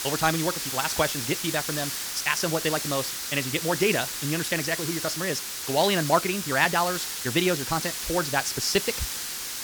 over time, when you work with people, ask questions, get feedback from them, ask them what they like the most. And as you get more data and you understand exactly who your customer is, go all in on marketing your ad dollars, your videos, your content towards that specific